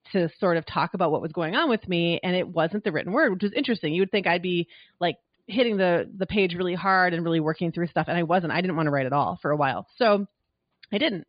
to sort of talk about what was going on with me and it wasn't the written word, which was interesting. You would think I'd be like hitting the the page really hard and really working through stuff and I wasn't. I didn't want to write at all for a while. So I didn't.